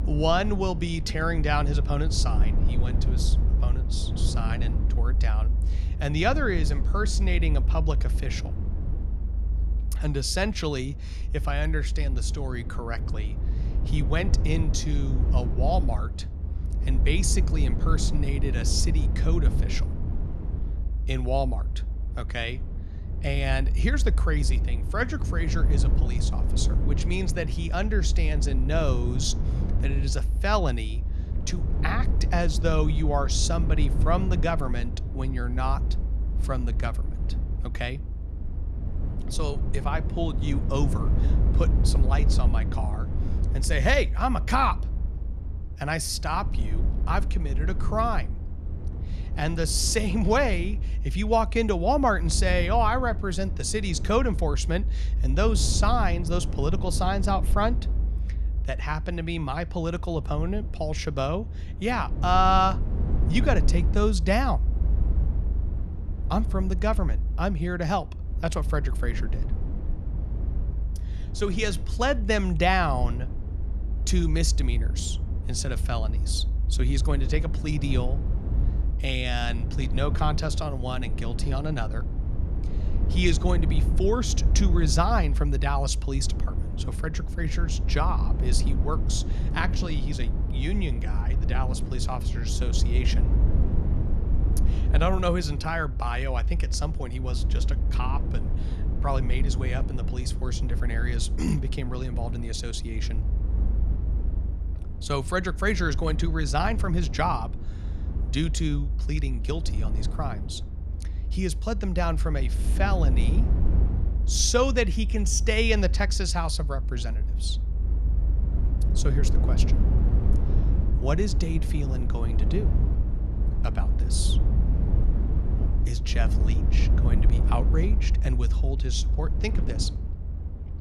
One will be tearing down his opponent's sign. He went to his opponent's sign and tore it down. And the other is impersonating a public official. And essentially, if I understand the story correctly, he went into a Walmart and basically impersonated a city code official in Walmart, okay? And here's the crazy thing Frederick Frazier is a police officer, which means that he understands and knows that it is a felony to act as though you are somebody from the government when you're not from the government. Okay. So if I pulled you over, put some lights on my car, and say, hey, I'm a cop, and I stop you, I've committed a crime. And the same way, if you walk into Walmart and say, "Oh, I represent the city's code enforcement," and those signs, those political signs out front, that happen to be my political opponent, Paul Chabot, yeah, uh, you got to take those down. I'm from the government. I'm here to help. That's what Frederick Fraser did. So he has pled them down to misdemeanors instead of felonies. So he's going to take a plea deal. And plead no contest on one and guilty on another. He is going to be forced to resign from the Dallas Police Department. So, Frederick Frazier's job is he works, actually, he's a union guy, the Dallas Police Officers Association. And I don't know his entire bio. I think at some point he was just a cop and probably made his way up in the police force in different areas, became really involved in the association. So, Frederick Frazier is going to resign from his job. Due to pleading guilty on these crimes, he has pled them down from a felony so that he can stay in the Texas House of Representatives. So here's the question What is Dade Phelan going to do about this? Is Jeff Leach going to be outraged and withhold his support? Think of this